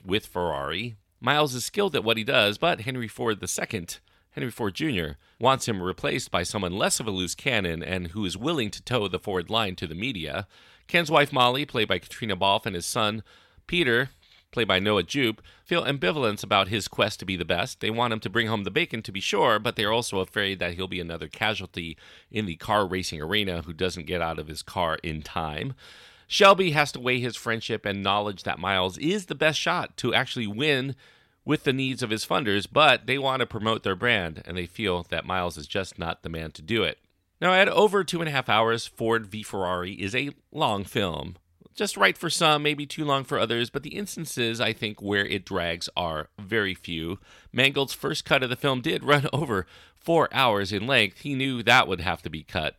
with Ferrari. Miles is skilled at what he does, but Henry Ford II, Henry Ford Jr., wants him replaced by someone less of a loose cannon and who is willing to tow the Ford line to the media. Ken's wife Molly, played by Katrina Boff and his son... Peter, played by Noah Jupe, feel ambivalence about his quest to be the best. They want him to bring home the bacon, to be sure, but they're also afraid that he'll be another casualty in the car racing arena who doesn't get out of his car in time. Shelby has to weigh his friendship and knowledge that Miles is the best shot to actually win with the needs of his funders, but they want to promote their brand and they feel that Miles is just not the man to do it. Now at over two and a half hours, Ford V. Ferrari is a long film just right for some maybe too long for others but the instances i think where it drags are very few mangold's first cut of the film did run over four hours in length he knew that would have to be cut